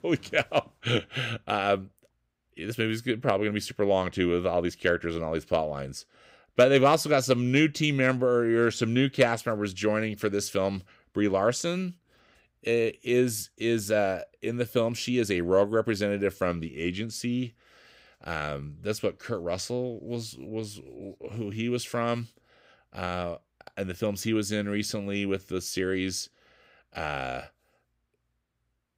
cow! Um, yeah, this movie's probably gonna be super long too, with all these characters and all these plot lines. But they've also got some new team members, some new cast members joining for this film. Brie Larson. Is is uh, in the film? She is a rogue representative from the agency. Um, that's what Kurt Russell was was who he was from, uh, and the films he was in recently with the series. Uh,